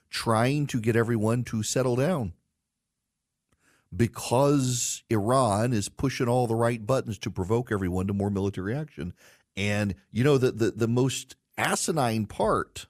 trying to get everyone to settle down. Because Iran is pushing all the right buttons to provoke everyone to more military action. And, you know, the, the, the most asinine part